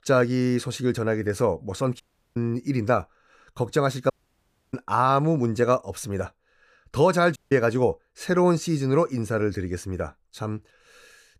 소식을 전하게 돼서, 뭐, 썬킴 무슨 일인가? 걱정하실까봐 말씀드리면 아무 문제가 없습니다. 더잘 준비해가지고 새로운 시즌으로 인사를 드리겠습니다. 참,